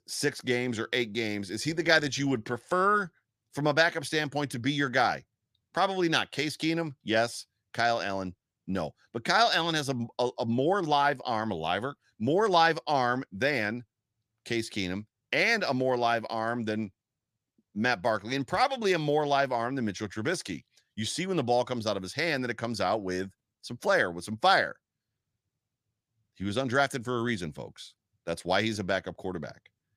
six games or eight games, is he the guy that you would prefer from a backup standpoint to be your guy? Probably not. Case Keenum? Yes. Kyle Allen? No, but Kyle Allen has a, a a more live arm, a liver, more live arm than Case Keenum, and a more live arm than Matt Barkley, and probably a more live arm than Mitchell Trubisky. You see, when the ball comes out of his hand, that it comes out with some flair, with some fire. He was undrafted for a reason, folks. That's why he's a backup quarterback.